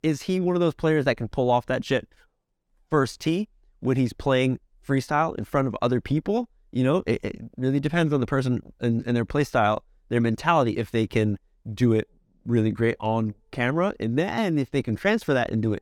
is he one of those players that can pull off that shit first tee when he's playing freestyle in front of other people? You know, it, it really depends on the person and, and their play style, their mentality, if they can do it really great on camera and then if they can transfer that and do